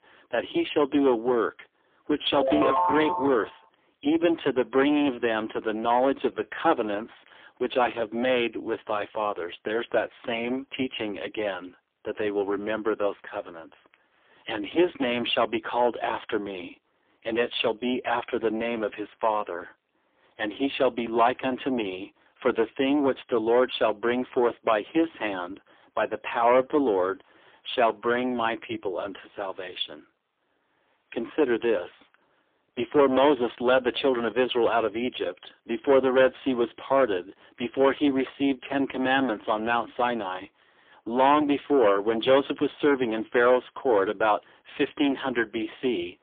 that he shall do a work which shall be of great worth, even to the bringing of them to the knowledge of the covenants which I have made with thy fathers. There's that same teaching again that they will remember those covenants. And his name shall be called after me, and it shall be after the name of his father and he shall be like unto me. for the thing which the lord shall bring forth by his hand, by the power of the lord, shall bring my people unto salvation." consider this: before moses led the children of israel out of egypt, before the red sea was parted, before he received ten commandments on mount sinai, long before, when joseph was serving in pharaoh's court about 1500 b.c.